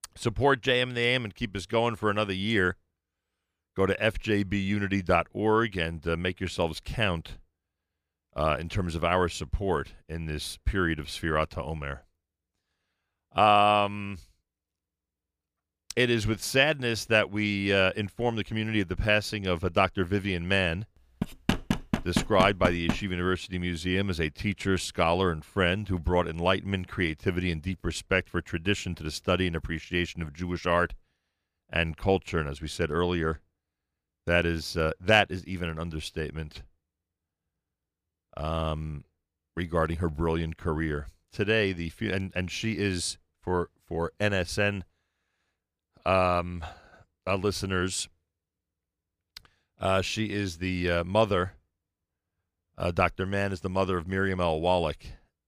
support jm and the AM and keep us going for another year go to fjbunity.org and uh, make yourselves count uh in terms of our support in this period of sfirat omer um it is with sadness that we uh, inform the community of the passing of uh, Dr. Vivian Mann, described by the Yeshiva University Museum as a teacher, scholar, and friend who brought enlightenment, creativity, and deep respect for tradition to the study and appreciation of Jewish art and culture. And as we said earlier, that is uh, that is even an understatement um, regarding her brilliant career today. The and and she is for, for NSN. Um, uh, listeners, uh, she is the, uh, mother, uh, Dr. Mann is the mother of Miriam L. Wallach